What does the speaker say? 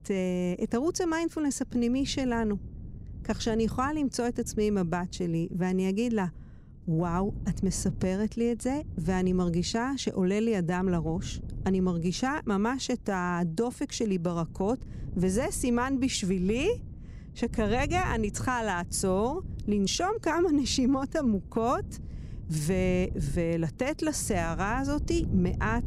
את ערוץ המיינדפולנס הפנימי שלנו. כך שאני יכולה למצוא את עצמי עם הבת שלי ואני אגיד לה, וואו, את מספרת לי את זה ואני מרגישה שעולה לי אדם לראש. אני מרגישה ממש את הדופק שלי ברקות וזה סימן בשבילי שכרגע אני צריכה לעצור. לנשום כמה נשימות עמוקות ו- ולתת לסערה הזאת